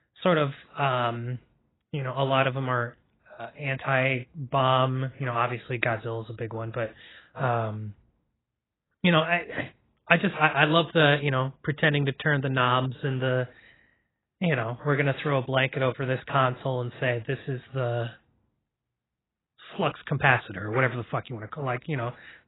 sort of, um, you know, a lot of them are. Uh, anti-bomb you know obviously Godzilla is a big one but um you know I I just I, I love the you know pretending to turn the knobs and the you know we're gonna throw a blanket over this console and say this is the flux capacitor or whatever the fuck you want to call like you know